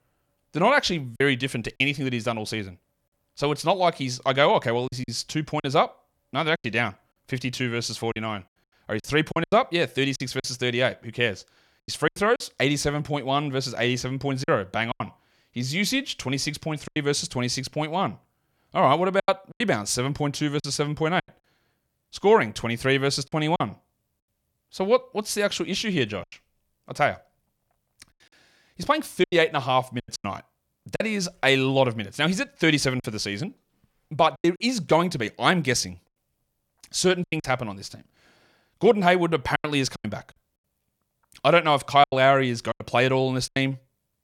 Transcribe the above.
not actually very different to anything that he's done all season. So it's not like he's I go, okay, well, is he two pointers up? No, they're actually down. 52 versus 49. Are he's three pointers up? Yeah, 36 versus 38. Who cares? His free throws, 87.1 versus 87.0. Bang on. His usage, 26.3 versus 26.1. All right, what about rebounds? 7.2 versus 7.8. Scoring, 23 versus 21. So what what's the actual issue here, Josh? I'll tell you. He's playing 38 and a half minutes a night. That is a lot of minutes. Now he's at 37 for the season, but there is going to be, I'm guessing, certain things happen on this team. Gordon Haywood apparently is coming back. I don't know if Kyle Lowry is going to play at all on this team.